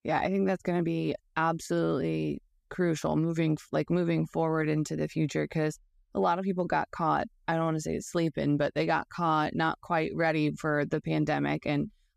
Yeah, I think that's going to be absolutely crucial moving like moving forward into the future cuz a lot of people got caught, I don't want to say sleeping, but they got caught not quite ready for the pandemic and